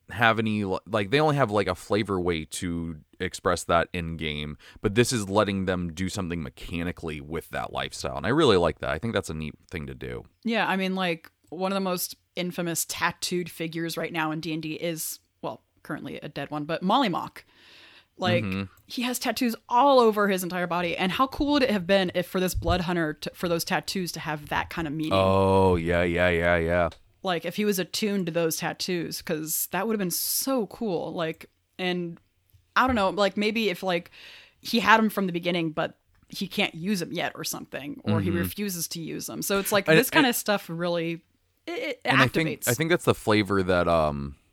have any like they only have like a flavor way to express that in game but this is letting them do something mechanically with that lifestyle and i really like that i think that's a neat thing to do yeah i mean like one of the most infamous tattooed figures right now in d&d is well currently a dead one but molly mock like mm-hmm. he has tattoos all over his entire body and how cool would it have been if for this blood hunter to, for those tattoos to have that kind of meaning oh yeah yeah yeah yeah like if he was attuned to those tattoos because that would have been so cool like and i don't know like maybe if like he had them from the beginning but he can't use them yet or something or mm-hmm. he refuses to use them so it's like this I, kind I, of stuff really it, it and activates I think, I think that's the flavor that um